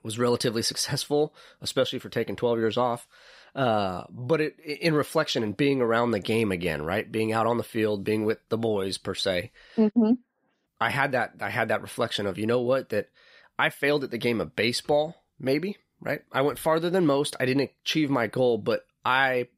was relatively successful, especially for taking twelve years off. Uh, but it, in reflection and being around the game again, right, being out on the field, being with the boys per se, mm-hmm. I had that. I had that reflection of you know what that I failed at the game of baseball, maybe right. I went farther than most. I didn't achieve my goal, but I